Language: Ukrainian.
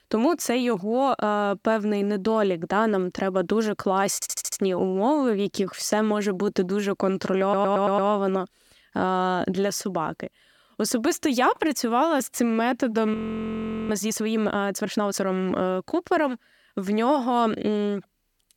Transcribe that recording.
тому це його певний недолік. Да? Нам треба дуже класні умови, в яких все може бути дуже контрольовано для собаки. Особисто я працювала з цим методом, зі своїм цвершноуцером Купером. В нього.